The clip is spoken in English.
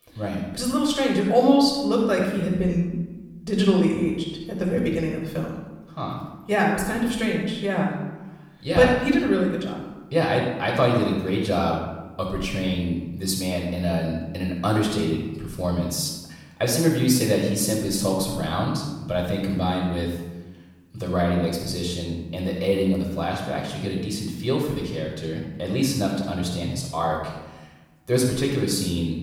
Right. Which is a little strange. It almost looked like he had been digitally aged at the very beginning of the film. Huh. Yeah, it was kind of strange. Yeah, yeah. But he did a really good job. Yeah, I I thought he did a great job of portraying this man in a, in an understated performance. I've seen reviews say that he simply sulks around, but I think combined with the writing, the exposition, and the editing of the flashbacks, you get a decent feel for the character, at least enough to understand his arc. There's a particular scene